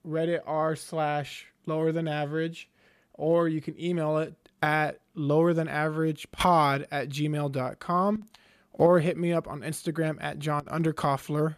Reddit R slash lower than average, or you can email it at lower than average pod at gmail.com, or hit me up on Instagram at John Underkoffler.